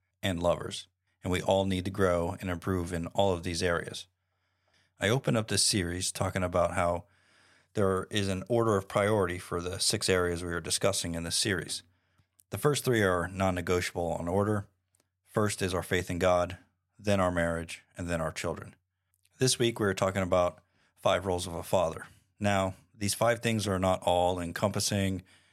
and lovers. And we all need to grow and improve in all of these areas. I opened up this series talking about how there is an order of priority for the six areas we are discussing in this series. The first three are non-negotiable in order. First is our faith in God. Then our marriage, and then our children. This week, we're talking about five roles of a father. Now, these five things are not all encompassing